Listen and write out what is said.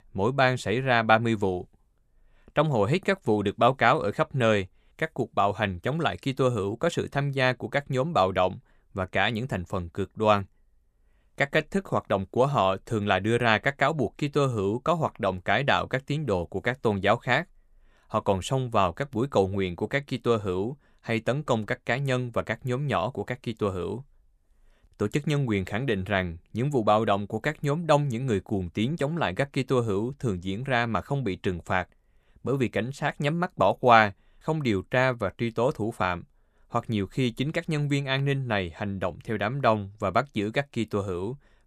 mỗi bang xảy ra 30 vụ trong hầu hết các vụ được báo cáo ở khắp nơi các cuộc bạo hành chống lại Kitô hữu có sự tham gia của các nhóm bạo động và cả những thành phần cực đoan các cách thức hoạt động của họ thường là đưa ra các cáo buộc Kitô hữu có hoạt động cải đạo các tín đồ của các tôn giáo khác họ còn xông vào các buổi cầu nguyện của các Kitô hữu hay tấn công các cá nhân và các nhóm nhỏ của các kitô hữu tổ chức nhân quyền khẳng định rằng những vụ bạo động của các nhóm đông những người cuồng tiến chống lại các kitô hữu thường diễn ra mà không bị trừng phạt bởi vì cảnh sát nhắm mắt bỏ qua không điều tra và truy tố thủ phạm hoặc nhiều khi chính các nhân viên an ninh này hành động theo đám đông và bắt giữ các kitô hữu